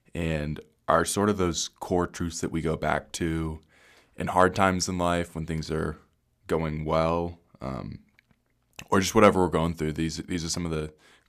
and are sort of those core truths that we go back to in hard times in life when things are going well. Um, or just whatever we're going through. These these are some of the